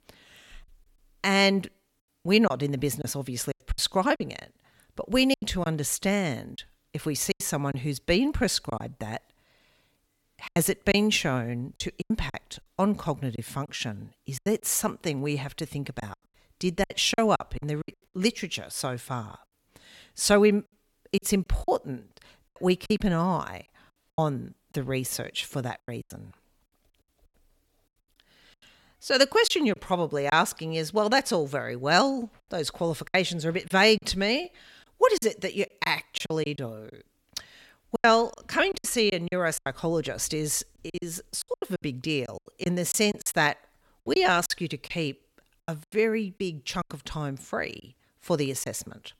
and we're not in the business obviously of prescribing it but we need to understand if we see someone who's been prescribed that has it been shown to impact on cognitive function is that something we have to think about did that show up in the literature so far? So we, it's important that we keep an eye on the research for that reason. So the question you're probably asking is, well, that's all very well. Those qualifications are a bit vague to me. What is it that you actually do? Well, coming to see a neuropsychologist is is sort of a big deal in the sense that we ask you to keep. A very big chunk of time free for the assessment.